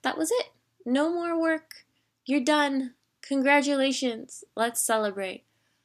that was it. No more work. You're done. Congratulations. Let's celebrate.